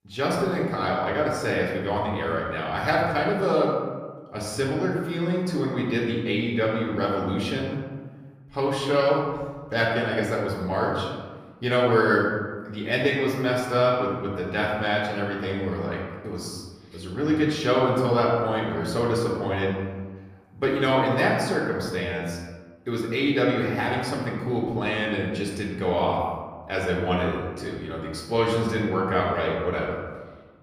justin and kyle i got to say as we go on the air right now i have kind of a a similar feeling to when we did the aew revolution post show back in i guess that was march you know where the ending was messed up with with the death match and everything we were like it was it was a really good show until that point we were so disappointed but you know in that circumstance it was aew having something cool planned and it just didn't go off as they wanted it to, you know, the explosions didn't work out right, whatever.